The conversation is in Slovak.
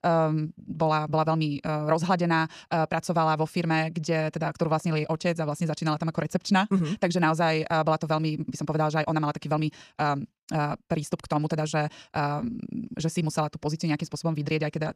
bola, bola veľmi rozhľadená, pracovala vo firme, kde, teda, ktorú vlastnil jej otec a vlastne začínala tam ako recepčná. Mm-hmm. Takže naozaj bola to veľmi, by som povedala, že aj ona mala taký veľmi prístup k tomu, teda že, že si musela tú pozíciu nejakým spôsobom vydrieť, aj keda,